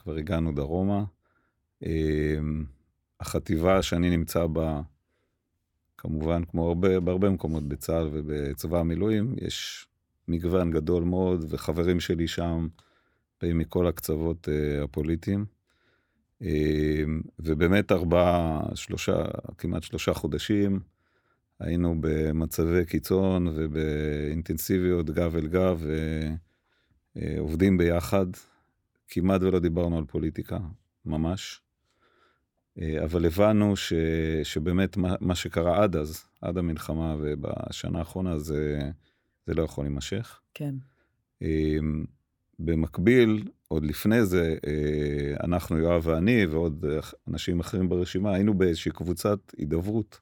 הגענו דרומה. החטיבה שאני נמצא בה, כמובן כמו בהרבה, בהרבה מקומות בצה"ל ובצבא המילואים, יש מגוון גדול מאוד וחברים שלי שם באים מכל הקצוות הפוליטיים. ובאמת ארבעה, שלושה, כמעט שלושה חודשים היינו במצבי קיצון ובאינטנסיביות גב אל גב. עובדים ביחד, כמעט ולא דיברנו על פוליטיקה, ממש. אבל הבנו ש, שבאמת מה שקרה עד אז, עד המלחמה ובשנה האחרונה, זה, זה לא יכול להימשך. כן. במקביל, עוד לפני זה, אנחנו, יואב ואני, ועוד אנשים אחרים ברשימה, היינו באיזושהי קבוצת הידברות